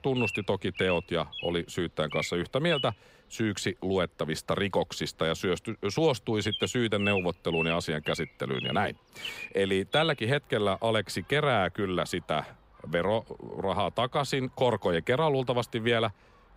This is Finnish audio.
tunnusti toki teot ja oli syyttäjän kanssa yhtä mieltä syyksi luettavista rikoksista ja syösti, suostui sitten syyten neuvotteluun ja asian käsittelyyn ja näin. Eli tälläkin hetkellä Aleksi kerää kyllä sitä verorahaa takaisin, korkoja keräilultavasti vielä,